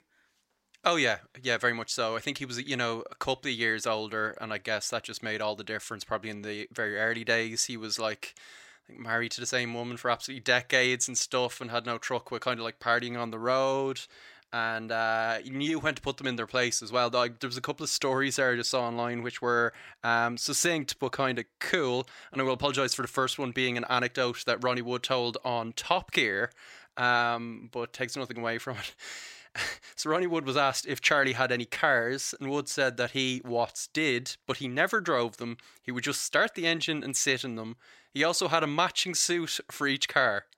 oh yeah yeah very much so i think he was you know a couple of years older and i guess that just made all the difference probably in the very early days he was like Married to the same woman for absolutely decades and stuff, and had no truck, were kind of like partying on the road, and uh, he knew when to put them in their place as well. There was a couple of stories there I just saw online which were um succinct but kind of cool. And I will apologize for the first one being an anecdote that Ronnie Wood told on Top Gear, um, but takes nothing away from it. so, Ronnie Wood was asked if Charlie had any cars, and Wood said that he, Watts, did, but he never drove them, he would just start the engine and sit in them he also had a matching suit for each car